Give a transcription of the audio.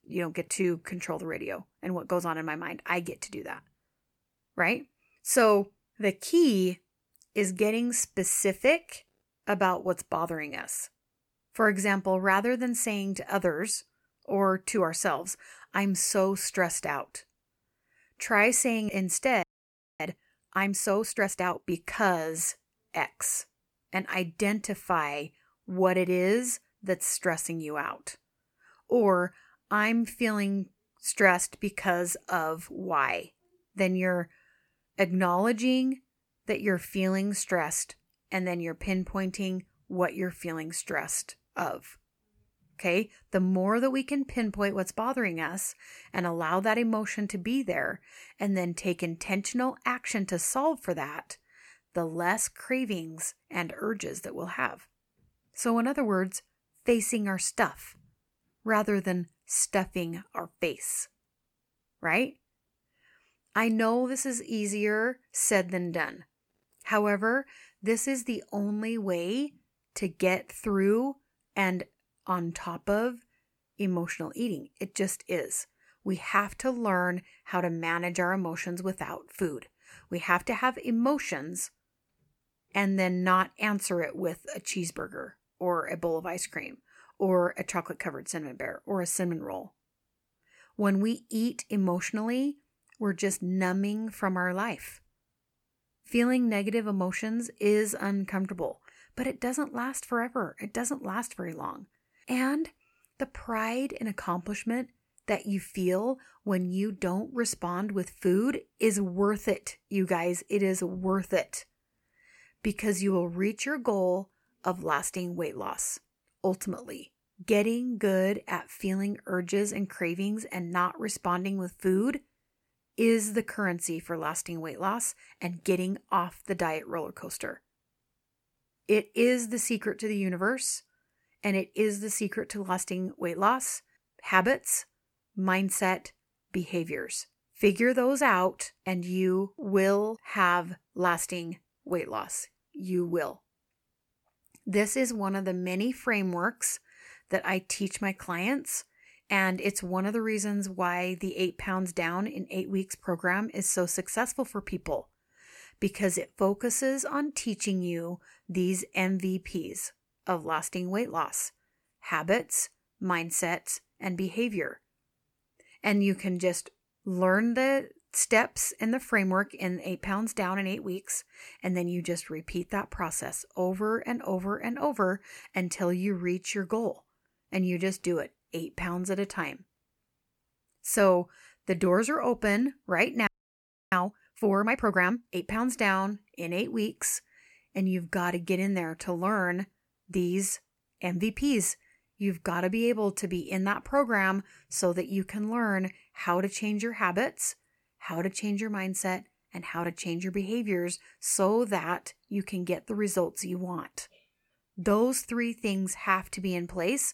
you don't get to control the radio and what goes on in my mind. I get to do that. Right? So the key is getting specific about what's bothering us. For example, rather than saying to others or to ourselves, I'm so stressed out. Try saying instead, I'm so stressed out because X, and identify what it is that's stressing you out. Or, I'm feeling stressed because of Y. Then you're acknowledging that you're feeling stressed, and then you're pinpointing what you're feeling stressed of. Okay, the more that we can pinpoint what's bothering us and allow that emotion to be there, and then take intentional action to solve for that, the less cravings and urges that we'll have. So, in other words, facing our stuff rather than stuffing our face, right? I know this is easier said than done. However, this is the only way to get through and on top of emotional eating, it just is. We have to learn how to manage our emotions without food. We have to have emotions and then not answer it with a cheeseburger or a bowl of ice cream or a chocolate covered cinnamon bear or a cinnamon roll. When we eat emotionally, we're just numbing from our life. Feeling negative emotions is uncomfortable, but it doesn't last forever, it doesn't last very long. And the pride and accomplishment that you feel when you don't respond with food is worth it, you guys. It is worth it. Because you will reach your goal of lasting weight loss. Ultimately, getting good at feeling urges and cravings and not responding with food is the currency for lasting weight loss and getting off the diet roller coaster. It is the secret to the universe. And it is the secret to lasting weight loss habits, mindset, behaviors. Figure those out, and you will have lasting weight loss. You will. This is one of the many frameworks that I teach my clients. And it's one of the reasons why the Eight Pounds Down in Eight Weeks program is so successful for people because it focuses on teaching you these MVPs. Of lasting weight loss, habits, mindsets, and behavior. And you can just learn the steps and the framework in eight pounds down in eight weeks. And then you just repeat that process over and over and over until you reach your goal. And you just do it eight pounds at a time. So the doors are open right now for my program, eight pounds down in eight weeks. And you've got to get in there to learn. These MVPs, you've got to be able to be in that program so that you can learn how to change your habits, how to change your mindset, and how to change your behaviors so that you can get the results you want. Those three things have to be in place